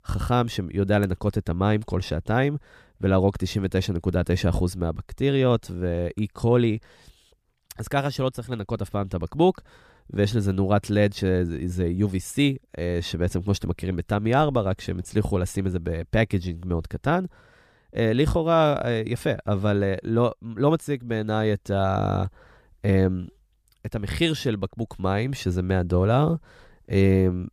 חכם שיודע לנקות את המים כל שעתיים ולהרוג 99.9% מהבקטיריות, ו e אז ככה שלא צריך לנקות אף פעם את הבקבוק, ויש לזה נורת לד שזה UVC, שבעצם כמו שאתם מכירים, בתמי 4, רק שהם הצליחו לשים את זה בפקג'ינג מאוד קטן. לכאורה, יפה, אבל לא, לא מציג בעיניי את, ה, את המחיר של בקבוק מים, שזה 100 דולר.